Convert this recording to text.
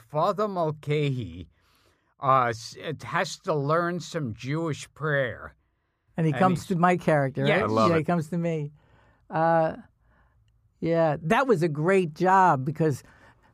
Father Mulcahy uh, s- has to learn some Jewish prayer, and he and comes to my character. Yeah, right? yeah it. he comes to me. Uh, yeah, that was a great job because